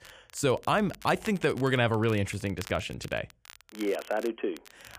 so I'm I think that we're gonna have a really interesting discussion today. Yes, I do